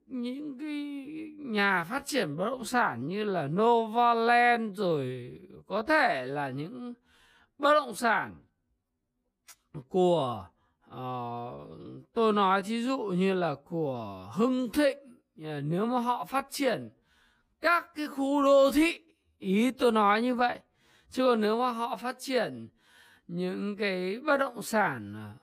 những cái nhà phát triển bất động sản như là Novaland rồi có thể là những bất động sản của Uh, tôi nói ví dụ như là của Hưng Thịnh uh, Nếu mà họ phát triển các cái khu đô thị Ý tôi nói như vậy Chứ còn nếu mà họ phát triển những cái bất động sản uh,